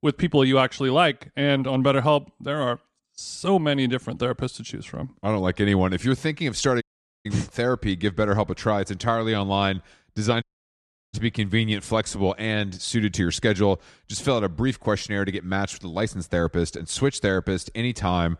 with people you actually like. And on BetterHelp, there are so many different therapists to choose from i don't like anyone if you're thinking of starting therapy give betterhelp a try it's entirely online designed to be convenient flexible and suited to your schedule just fill out a brief questionnaire to get matched with a licensed therapist and switch therapist anytime